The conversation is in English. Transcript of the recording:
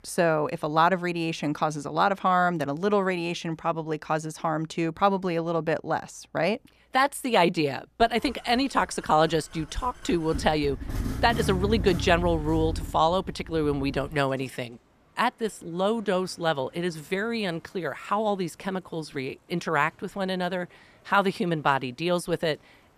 So if a lot of radiation causes a lot of harm, then a little radiation probably causes harm too, probably a little bit less, right? That's the idea. But I think any toxicologist you talk to will tell you that is a really good general rule to follow, particularly when we don't know anything. At this low dose level, it is very unclear how all these chemicals re- interact with one another, how the human body deals with it